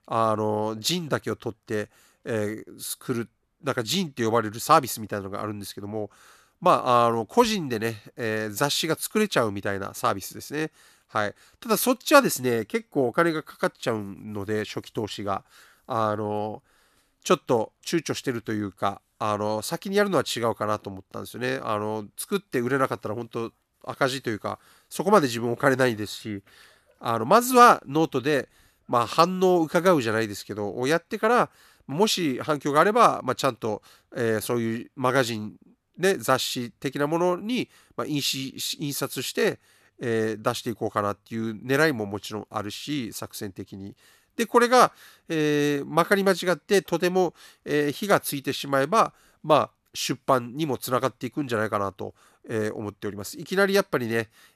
あの、ジンだけを取って、えー、作る、なんかジンって呼ばれるサービスみたいなのがあるんですけども、まあ、あの個人でね、えー、雑誌が作れちゃうみたいなサービスですね、はい。ただそっちはですね、結構お金がかかっちゃうので、初期投資が。あのちょっと躊躇してるというかあの、先にやるのは違うかなと思ったんですよね。あの作って売れなかったら本当、赤字というか、そこまで自分お金ないですし、あのまずはノートで、まあ、反応を伺うじゃないですけどをやってからもし反響があれば、まあ、ちゃんと、えー、そういうマガジン、ね、雑誌的なものに、まあ、印,印刷して、えー、出していこうかなっていう狙いももちろんあるし作戦的に。でこれが、えー、まかり間違ってとても、えー、火がついてしまえばまあ出版にもつながっていくんじゃなないいかなと思っておりますいきなりやっぱりね